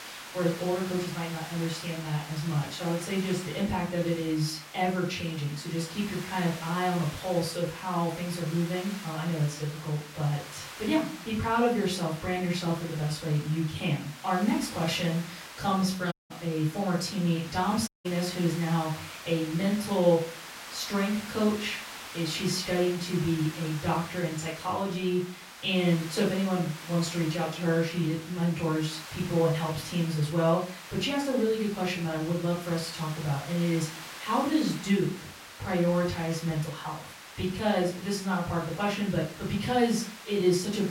whereas older coaches might not understand that as much so i would say just the impact of it is ever changing so just keep your kind of eye on the pulse of how things are moving uh, i know that's difficult but but yeah mm-hmm. be proud of yourself brand yourself in the best way you can our next question comes from a former teammate dom salinas who is now a mental strength coach is she's studying to be a doctor in psychology. And so if anyone wants to reach out to her, she mentors people and helps teams as well. But she asked a really good question that I would love for us to talk about. And it is how does Duke prioritize mental health? Mm-hmm. Because this is not a part of the question, but but because it is such a